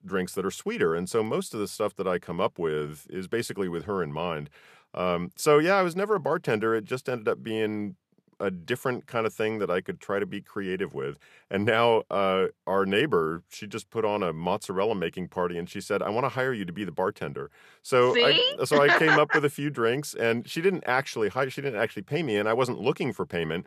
drinks that are sweeter. And so most of the stuff that I come up with is basically with her in mind. Um, so yeah, I was never a bartender. It just ended up being a different kind of thing that I could try to be creative with and now uh, our neighbor she just put on a mozzarella making party and she said, I want to hire you to be the bartender So See? I, so I came up with a few drinks and she didn't actually hire she didn't actually pay me and I wasn't looking for payment